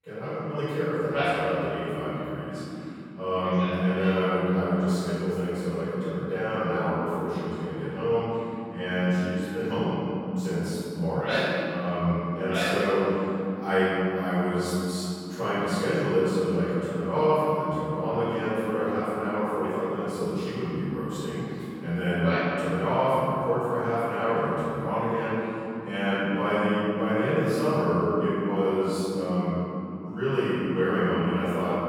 and I wouldn't really care if the right. house got up to 85 degrees. Um exactly, and then yeah. I would I would just schedule things so that I could turn it down an hour before she was gonna get home. And she's been home since March. Right. Um and right. so I I was trying to schedule it so that I could turn it off and then turn it on again for a half an hour, forty-five minutes, so that she wouldn't be roasting, and then right. turn it off and record for a half an hour and then turn it on again. And by the by the end of the summer, it was um, really wearing on me, and I thought uh,